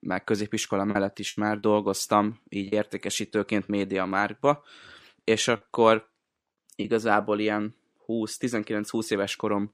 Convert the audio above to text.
meg középiskola mellett is már dolgoztam így értékesítőként média márkba, és akkor igazából ilyen 20-19-20 éves korom